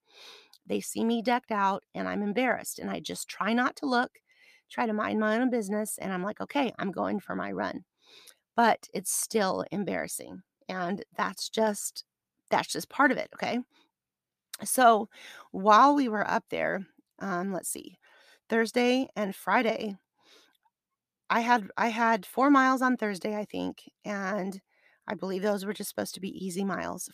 They see me decked out and I'm embarrassed and I just try not to look, try to mind my own business and I'm like, "Okay, I'm going for my run." But it's still embarrassing and that's just that's just part of it, okay? So, while we were up there, um let's see. Thursday and Friday i had i had four miles on thursday i think and i believe those were just supposed to be easy miles